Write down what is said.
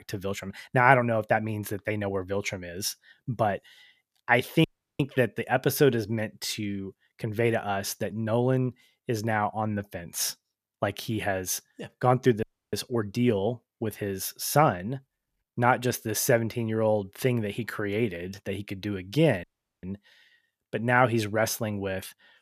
to Viltrum. Now I don't know if that means that they know where Viltrum is, but I think that the episode is meant to convey to us that Nolan is now on the fence. Like he has gone through this ordeal with his son, not just this 17 year old thing that he created that he could do again, but now he's wrestling with